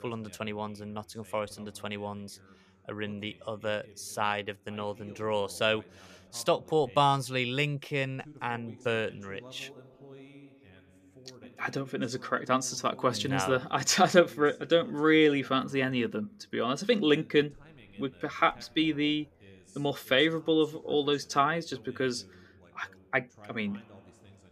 under 21s and nottingham forest under 21s are in the other side of the northern draw so stockport barnsley lincoln and burton rich i don't think there's a correct answer to that question no. is there I, I, don't, I don't really fancy any of them to be honest i think lincoln would perhaps be the the more favourable of all those ties, just because, I, I, I mean,